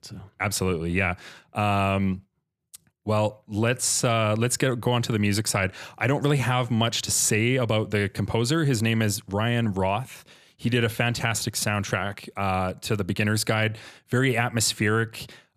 So. Absolutely, yeah. Um, well, let's uh, let's get, go on to the music side. I don't really have much to say about the composer. His name is Ryan Roth. He did a fantastic soundtrack uh, to the beginner's guide, very atmospheric.